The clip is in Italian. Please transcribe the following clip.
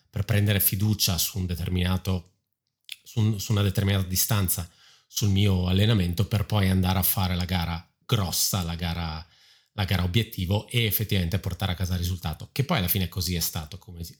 per prendere fiducia su un determinato su, un, su una determinata distanza sul mio allenamento per poi andare a fare la gara grossa la gara la gara obiettivo e effettivamente portare a casa il risultato che poi alla fine così è stato come,